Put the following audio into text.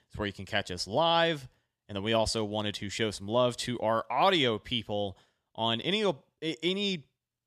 where you can catch us live and then we also wanted to show some love to our audio people on any any